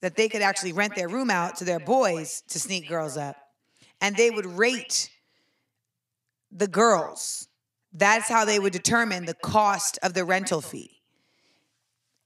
that they could actually rent their room out to their boys to sneak girls up and they would rate the girls that's how they would determine the cost of the rental fee